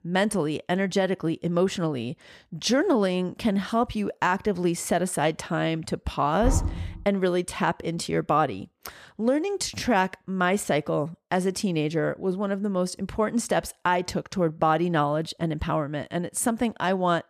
mentally, energetically, emotionally. Journaling can help you actively set aside time to pause and really tap into your body. Learning to track my cycle as a teenager was one of the most important steps I took toward body knowledge and empowerment, and it's something I want